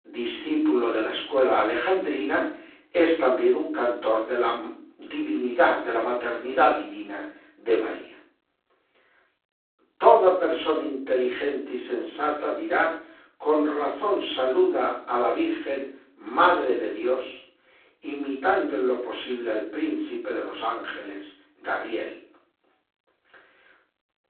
discípulo de la escuela alejandrina, es también un cantor de la divinidad, de la maternidad divina de María. Toda persona inteligente y sensata dirá, con razón saluda a la Virgen Madre de Dios, imitando en lo posible al príncipe de los ángeles. Gabriel.